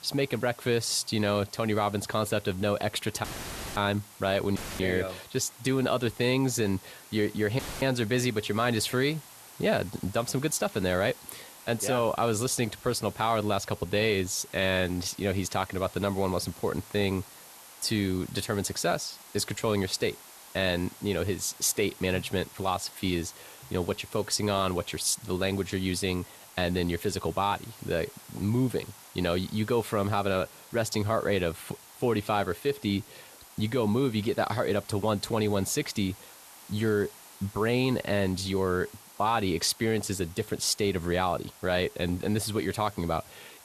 just making breakfast. You know, Tony Robbins' concept of no extra time, right? When you're yeah. just doing other things and your hands are busy, but your mind is free. Yeah, dump some good stuff in there, right? And yeah. so I was listening to Personal Power the last couple of days and you know, he's talking about the number one most important thing to determine success is controlling your state. And you know, his state management philosophy is, you know, what you're focusing on, what you're the language you're using and then your physical body, the moving. You know, you go from having a resting heart rate of 45 or 50, you go move, you get that heart rate up to 120-160, your brain and your Body experiences a different state of reality, right? And, and this is what you're talking about